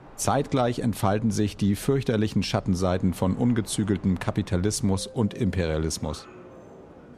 Zeitgleich entfalten sich die fürchterlichen Schattenseiten von ungezügeltem Kapitalismus und Imperialismus.